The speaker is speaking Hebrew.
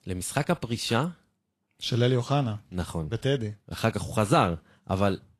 למשחק הפרישה... של אלי אוחנה. נכון. בטדי. אחר כך הוא חזר, אבל